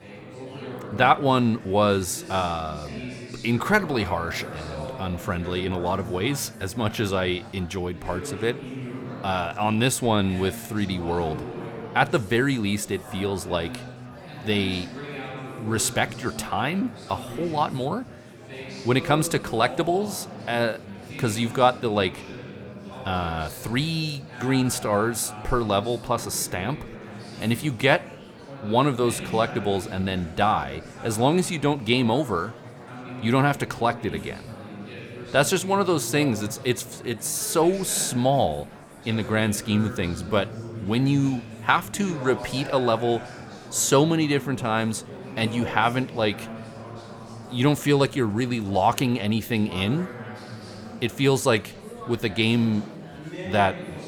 that one was uh incredibly harsh and unfriendly in a lot of ways as much as i enjoyed parts of it uh, on this one with 3D world at the very least it feels like they respect your time a whole lot more when it comes to collectibles uh, cuz you've got the like uh three green stars per level plus a stamp and if you get one of those collectibles and then die. As long as you don't game over, you don't have to collect it again. That's just one of those things. It's it's it's so small in the grand scheme of things, but when you have to repeat a level so many different times and you haven't like you don't feel like you're really locking anything in, it feels like with the game that